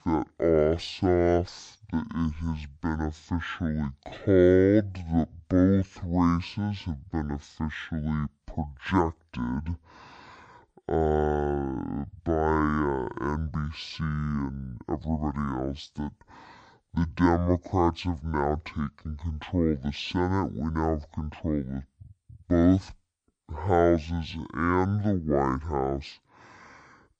that Ossoff. That it has been officially called. That both races have been officially projected uh, by uh, NBC and everybody else. That the Democrats have now taken control of the Senate. We now have control of both houses and the White House.